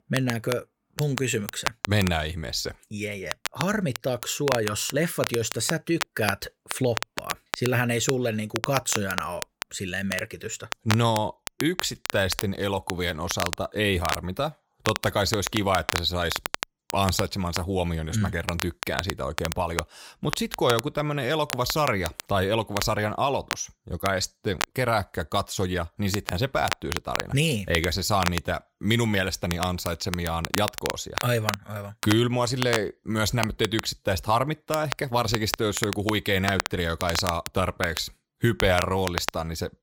mennäänkö mun kysymykseen? Mennään ihmeessä. Jeje. Harmittaako sua, jos leffat, joista sä tykkäät, floppaa? Sillähän ei sulle niinku katsojana ole silleen merkitystä. No, yksittäisten elokuvien osalta ei harmita. Totta kai se olisi kiva, että se saisi ansaitsemansa huomioon, jos mm. mä kerran tykkään siitä oikein paljon. Mutta sitten kun on joku tämmöinen elokuvasarja tai elokuvasarjan aloitus, joka ei sitten kerääkään katsoja, niin sittenhän se päättyy se tarina. Niin. Eikä se saa niitä minun mielestäni ansaitsemiaan jatkoosia. Aivan, aivan. Kyllä mua sille myös nämä yksittäistä harmittaa ehkä, varsinkin sitten, jos on joku huikea näyttelijä, joka ei saa tarpeeksi hypeä roolista, niin se,